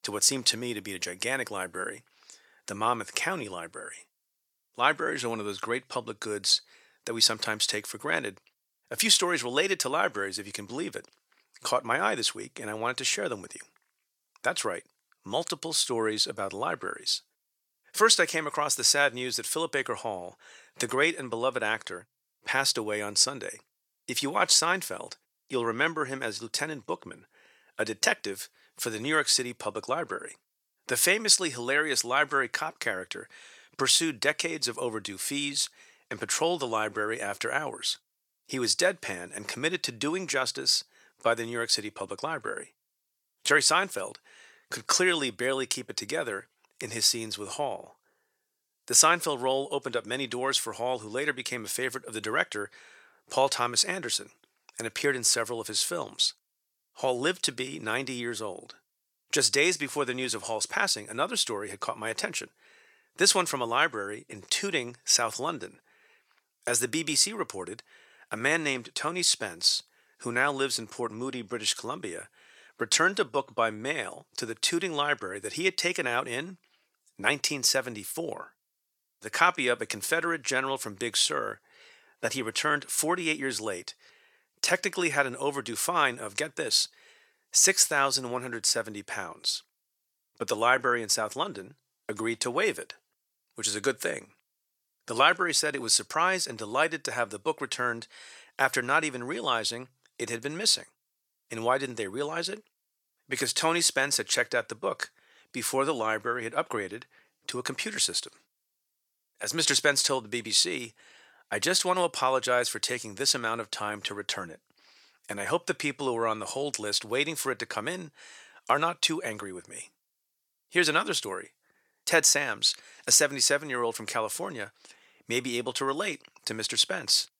to what seemed to me to be a gigantic library, the Monmouth County Library. Libraries are one of those great public goods that we sometimes take for granted. A few stories related to libraries, if you can believe it, caught my eye this week, and I wanted to share them with you. That's right, multiple stories about libraries. First, I came across the sad news that Philip Baker Hall, the great and beloved actor, passed away on Sunday. If you watch Seinfeld, you'll remember him as Lieutenant Bookman, a detective for the New York City Public Library. The famously hilarious library cop character pursued decades of overdue fees and patrolled the library after hours. He was deadpan and committed to doing justice by the New York City Public Library. Jerry Seinfeld could clearly barely keep it together in his scenes with Hall. The Seinfeld role opened up many doors for Hall, who later became a favorite of the director. Paul Thomas Anderson, and appeared in several of his films. Hall lived to be 90 years old. Just days before the news of Hall's passing, another story had caught my attention. This one from a library in Tooting, South London. As the BBC reported, a man named Tony Spence, who now lives in Port Moody, British Columbia, returned a book by mail to the Tooting Library that he had taken out in 1974. The copy of A Confederate General from Big Sur. That he returned 48 years late, technically had an overdue fine of, get this, £6,170. But the library in South London agreed to waive it, which is a good thing. The library said it was surprised and delighted to have the book returned after not even realizing it had been missing. And why didn't they realize it? Because Tony Spence had checked out the book before the library had upgraded to a computer system. As Mr. Spence told the BBC, I just want to apologize for taking this amount of time to return it, and I hope the people who are on the hold list waiting for it to come in are not too angry with me. Here's another story. Ted Sams, a 77 year old from California, may be able to relate to Mr. Spence.